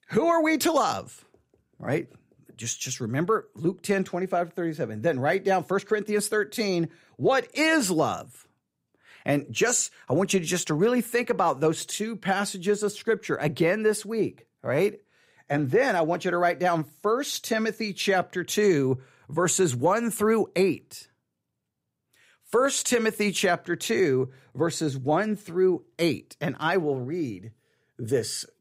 Who are we to love? All right? Just, just remember Luke 10, 25 to 37. Then write down 1 Corinthians 13. What is love? And just I want you to just to really think about those two passages of scripture again this week, all right? And then I want you to write down 1 Timothy chapter 2 verses 1 through 8. 1 Timothy chapter 2 verses 1 through 8, and I will read this